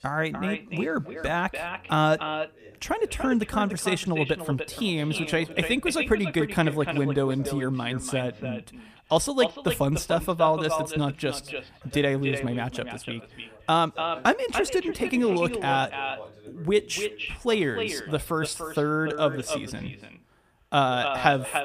Alright, Nate, we're back uh trying to turn the conversation a little bit from teams, which I, I think was a pretty good kind of like window into your mindset and also like the fun stuff of all this. That's not just did I lose my matchup this week. Um, I'm interested in taking a look at which players the first third of the season uh have